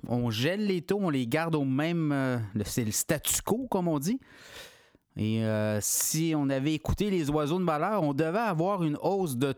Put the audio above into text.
On gèle les taux, on les garde au même. Euh, c'est le statu quo, comme on dit. Et euh, si on avait écouté les oiseaux de malheur, on devait avoir une hausse de